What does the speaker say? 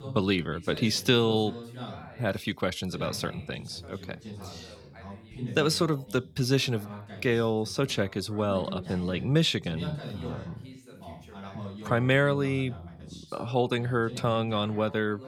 believer, but he still had a few questions about certain things. Okay. That was sort of the position of Gail Socek as well up in Lake Michigan. Um, Primarily holding her tongue on whether